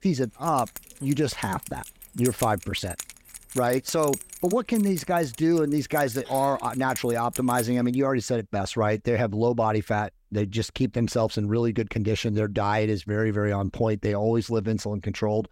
50s and up you just have that you're 5% right so but what can these guys do and these guys that are naturally optimizing i mean you already said it best right they have low body fat they just keep themselves in really good condition. Their diet is very, very on point. They always live insulin controlled,